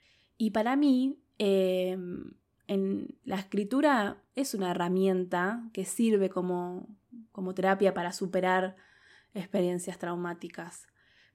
Y para mí. Eh, en, la escritura es una herramienta que sirve como, como terapia para superar experiencias traumáticas,